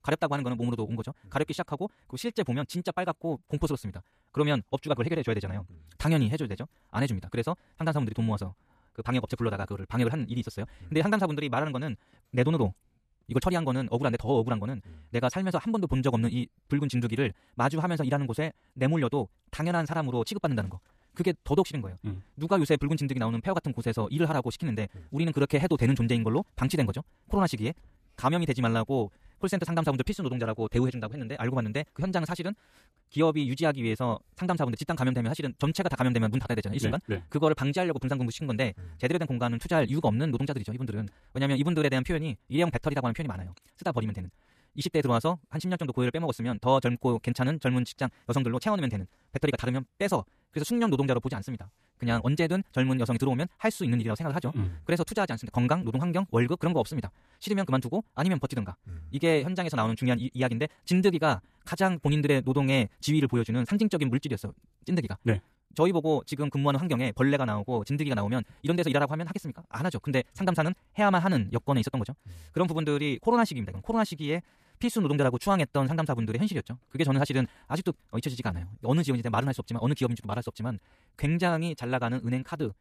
가렵다고 하는 거는 몸으로도 온 거죠. 가렵기 시작하고 그 실제 보면 진짜 빨갛고 공포스럽습니다. 그러면 업주가 그걸 해결해 줘야 되잖아요. 당연히 해줘야 되죠. 안 해줍니다. 그래서 상담사 분들이 돈 모아서 그 방역업체 불러다가 그거를 방역을 한 일이 있었어요 음. 근데 상담사분들이 말하는 거는 내 돈으로 이걸 처리한 거는 억울한데 더 억울한 거는 음. 내가 살면서 한 번도 본적 없는 이 붉은 진두기를 마주하면서 일하는 곳에 내몰려도 당연한 사람으로 취급받는다는 거 그게 더더욱 싫은 거예요. 음. 누가 요새 붉은 진드기 나오는 폐허 같은 곳에서 일을 하라고 시키는데 우리는 그렇게 해도 되는 존재인 걸로 방치된 거죠 코로나 시기에 감염이 되지 말라고 콜센터 상담사분들 필수 노동자라고 대우해 준다고 했는데 알고 봤는데 그 현장은 사실은 기업이 유지하기 위해서 상담사분들이 집단 감염되면 사실은 전체가 다 감염되면 문 닫아야 되잖아요. 일순간. 네, 네. 그거를 방지하려고 분산근무 시킨 건데 음. 제대로 된 공간은 투자할 이유가 없는 노동자들이죠. 이분들은. 왜냐하면 이분들에 대한 표현이 일회용 배터리라고 하는 표현이 많아요. 쓰다 버리면 되는. 20대에 들어와서 한 10년 정도 고혈을 빼먹었으면 더 젊고 괜찮은 젊은 직장 여성들로 채워넣으면 되는. 배터리가 다르면 빼서 그래서 숙련 노동자로 보지 않습니다. 그냥 언제든 젊은 여성이 들어오면 할수 있는 일이라고 생각을 하죠. 음. 그래서 투자하지 않습니다. 건강, 노동 환경, 월급 그런 거 없습니다. 싫으면 그만두고 아니면 버티든가. 음. 이게 현장에서 나오는 중요한 이, 이야기인데 진드기가 가장 본인들의 노동의 지위를 보여주는 상징적인 물질이었어요. 진드기가. 네. 저희 보고 지금 근무하는 환경에 벌레가 나오고 진드기가 나오면 이런데서 일하라고 하면 하겠습니까? 안 하죠. 근데 상담사는 해야만 하는 여건에 있었던 거죠. 그런 부분들이 코로나 시기입니다. 이건 코로나 시기에 필수 노동자라고 추앙했던 상담사분들의 현실이었죠. 그게 저는 사실은 아직도 잊혀지지가 않아요. 어느 지역인지 말은 할수 없지만, 어느 기업인지도 말할 수 없지만, 굉장히 잘 나가는 은행 카드,